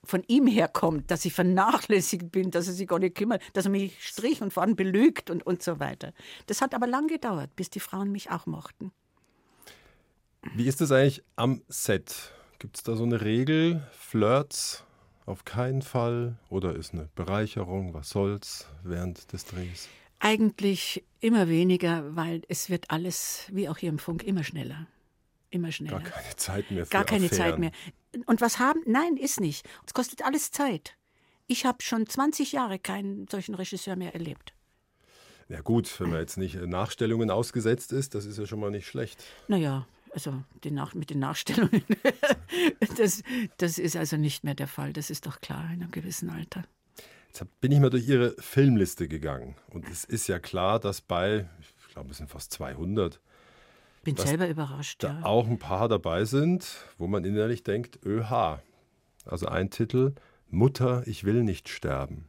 von ihm herkommt, dass ich vernachlässigt bin, dass er sich gar nicht kümmert, dass er mich strich und vor belügt und, und so weiter. Das hat aber lange gedauert, bis die Frauen mich auch mochten. Wie ist das eigentlich am Set? Gibt es da so eine Regel? Flirts auf keinen Fall? Oder ist eine Bereicherung, was soll's, während des Drehs? Eigentlich immer weniger, weil es wird alles, wie auch hier im Funk, immer schneller. Immer schneller. Gar keine Zeit mehr für Gar keine Affären. Zeit mehr. Und was haben, nein, ist nicht. Es kostet alles Zeit. Ich habe schon 20 Jahre keinen solchen Regisseur mehr erlebt. Ja gut, wenn man jetzt nicht Nachstellungen ausgesetzt ist, das ist ja schon mal nicht schlecht. Naja, also Nach- mit den Nachstellungen. das, das ist also nicht mehr der Fall. Das ist doch klar, in einem gewissen Alter. Jetzt bin ich mal durch Ihre Filmliste gegangen. Und es ist ja klar, dass bei, ich glaube, es sind fast 200. bin selber überrascht. Da ja. Auch ein paar dabei sind, wo man innerlich denkt, öh. Also ein Titel, Mutter, ich will nicht sterben.